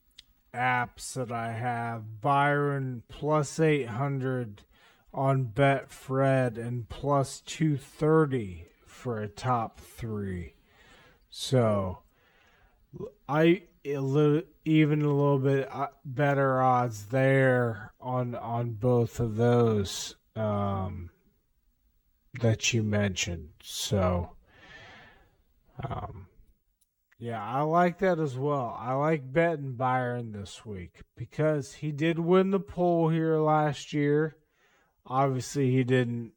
apps that I have byron plus eight hundred on bet Fred and plus two thirty for a top three so I even a little bit better odds there on on both of those um that you mentioned so um yeah, I like that as well. I like betting Byron this week because he did win the poll here last year. Obviously, he didn't.